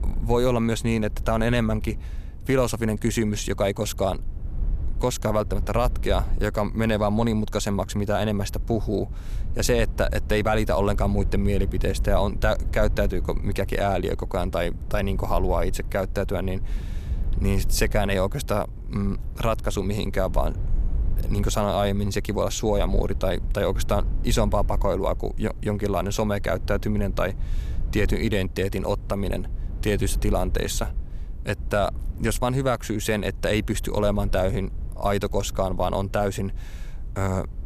voi olla myös niin, että tämä on enemmänkin filosofinen kysymys, joka ei koskaan Koskaan välttämättä ratkea, joka menee vaan monimutkaisemmaksi mitä enemmän sitä puhuu. Ja se, että, että ei välitä ollenkaan muiden mielipiteistä ja on, tä, käyttäytyykö mikäkin ääliö koko ajan tai, tai niin kuin haluaa itse käyttäytyä, niin, niin sekään ei oikeastaan mm, ratkaisu mihinkään, vaan niin kuin sanoin aiemmin, sekin voi olla suojamuuri tai, tai oikeastaan isompaa pakoilua kuin jo, jonkinlainen somekäyttäytyminen tai tietyn identiteetin ottaminen tietyissä tilanteissa. Että jos vaan hyväksyy sen, että ei pysty olemaan täyhin aito koskaan, vaan on täysin ö,